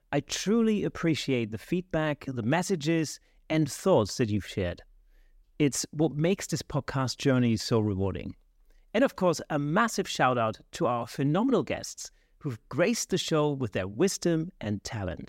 I truly appreciate the feedback, the messages, and thoughts that you've shared. It's what makes this podcast journey so rewarding. And of course, a massive shout out to our phenomenal guests who've graced the show with their wisdom and